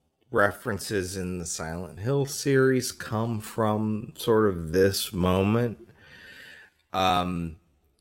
references in the Silent Hill series come from sort of this moment. Um,